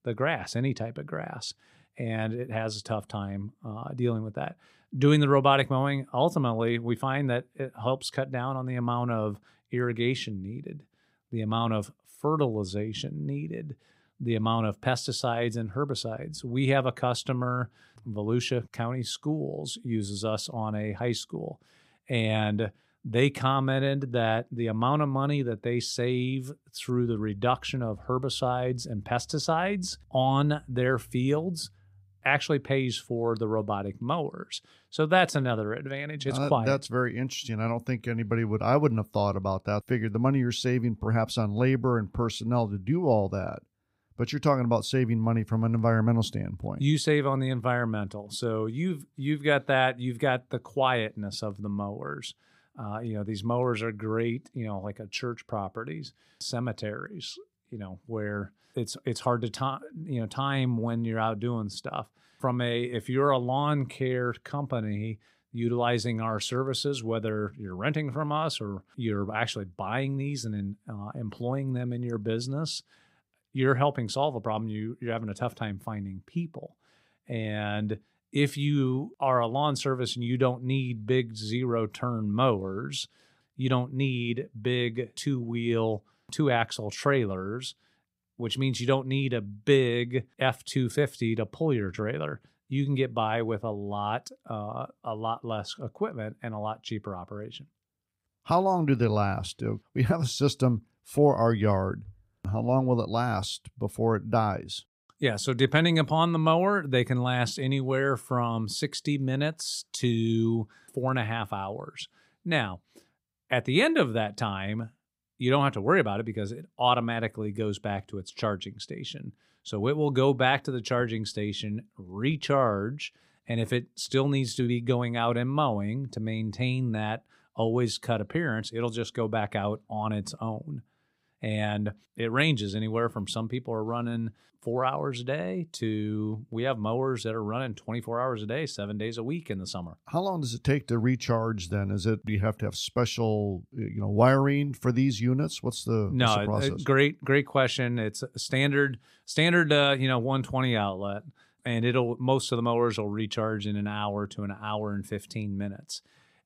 the grass, any type of grass, and it has a tough time uh, dealing with that. Doing the robotic mowing, ultimately, we find that it helps cut down on the amount of irrigation needed, the amount of fertilization needed, the amount of pesticides and herbicides. We have a customer. Volusia County Schools uses us on a high school. And they commented that the amount of money that they save through the reduction of herbicides and pesticides on their fields actually pays for the robotic mowers. So that's another advantage. It's uh, quite that's very interesting. I don't think anybody would I wouldn't have thought about that. Figured the money you're saving perhaps on labor and personnel to do all that but you're talking about saving money from an environmental standpoint you save on the environmental so you've you've got that you've got the quietness of the mowers uh, you know these mowers are great you know like a church properties cemeteries you know where it's it's hard to time you know time when you're out doing stuff from a if you're a lawn care company utilizing our services whether you're renting from us or you're actually buying these and then uh, employing them in your business you're helping solve a problem. You, you're having a tough time finding people, and if you are a lawn service and you don't need big zero turn mowers, you don't need big two wheel two axle trailers, which means you don't need a big F two fifty to pull your trailer. You can get by with a lot, uh, a lot less equipment and a lot cheaper operation. How long do they last? We have a system for our yard. How long will it last before it dies? Yeah, so depending upon the mower, they can last anywhere from 60 minutes to four and a half hours. Now, at the end of that time, you don't have to worry about it because it automatically goes back to its charging station. So it will go back to the charging station, recharge, and if it still needs to be going out and mowing to maintain that always cut appearance, it'll just go back out on its own and it ranges anywhere from some people are running four hours a day to we have mowers that are running 24 hours a day seven days a week in the summer how long does it take to recharge then is it do you have to have special you know wiring for these units what's the, no, the process it, it, great great question it's a standard standard uh, you know 120 outlet and it'll most of the mowers will recharge in an hour to an hour and 15 minutes